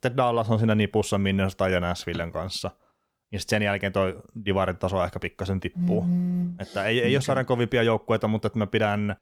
Dallas on siinä nipussa Minnesotan ja Nashvillen kanssa ja sitten sen jälkeen tuo Divarin taso ehkä pikkasen tippuu. Että ei, ei okay. ole saada kovimpia joukkueita, mutta että mä pidän